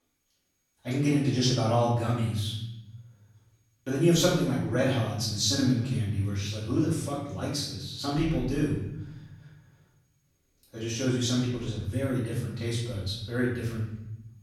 i can get into just about all gummies but then you have something like red hots and cinnamon candy where it's just like who the fuck likes this some people do it just shows you some people just have very different taste buds very different